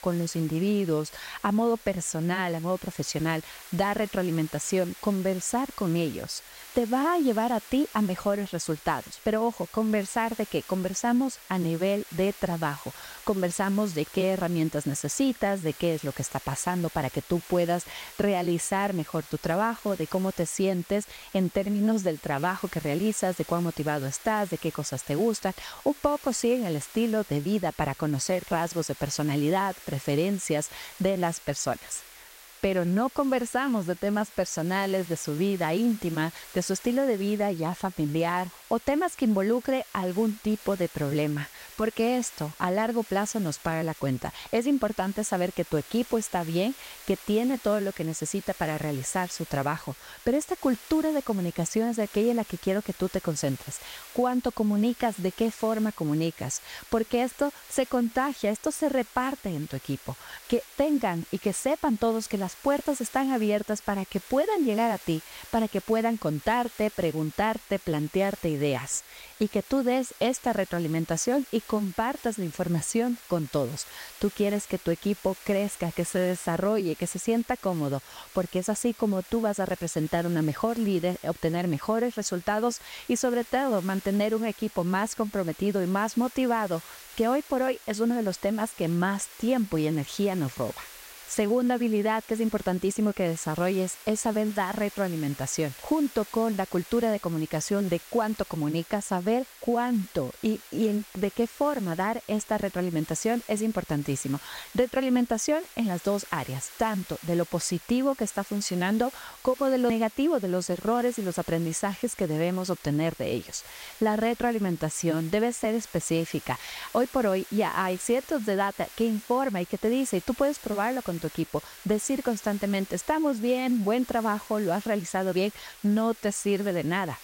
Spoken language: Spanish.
con los individuos a modo personal, a modo profesional, dar retroalimentación, conversar con ellos te va a llevar a ti a mejores resultados. Pero ojo, conversar de qué? Conversamos a nivel de trabajo, conversamos de qué herramientas necesitas, de qué es lo que está pasando para que tú puedas realizar mejor tu trabajo, de cómo te sientes en términos del trabajo que realizas, de cuán motivado estás, de qué cosas te gustan, un poco en el estilo de vida para conocer rasgos de personalidad, preferencias de las personas pero no conversamos de temas personales de su vida íntima de su estilo de vida ya familiar o temas que involucre algún tipo de problema porque esto a largo plazo nos paga la cuenta es importante saber que tu equipo está bien que tiene todo lo que necesita para realizar su trabajo pero esta cultura de comunicación es aquella en la que quiero que tú te concentres cuánto comunicas de qué forma comunicas porque esto se contagia esto se reparte en tu equipo que tengan y que sepan todos que las puertas están abiertas para que puedan llegar a ti, para que puedan contarte, preguntarte, plantearte ideas y que tú des esta retroalimentación y compartas la información con todos. Tú quieres que tu equipo crezca, que se desarrolle, que se sienta cómodo, porque es así como tú vas a representar una mejor líder, obtener mejores resultados y sobre todo mantener un equipo más comprometido y más motivado, que hoy por hoy es uno de los temas que más tiempo y energía nos roba. Segunda habilidad que es importantísimo que desarrolles es saber dar retroalimentación. Junto con la cultura de comunicación de cuánto comunica, saber cuánto y, y en, de qué forma dar esta retroalimentación es importantísimo. Retroalimentación en las dos áreas, tanto de lo positivo que está funcionando como de lo negativo, de los errores y los aprendizajes que debemos obtener de ellos. La retroalimentación debe ser específica. Hoy por hoy ya hay ciertos de data que informa y que te dice y tú puedes probarlo con... Con tu equipo, decir constantemente estamos bien, buen trabajo, lo has realizado bien, no te sirve de nada.